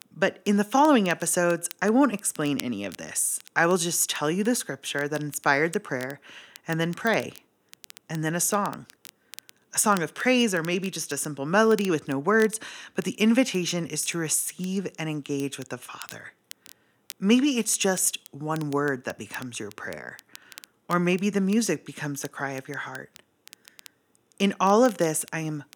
But in the following episodes, I won't explain any of this. I will just tell you the scripture that inspired the prayer and then pray, and then a song. A song of praise, or maybe just a simple melody with no words, but the invitation is to receive and engage with the Father. Maybe it's just one word that becomes your prayer. Or maybe the music becomes the cry of your heart. In all of this, I am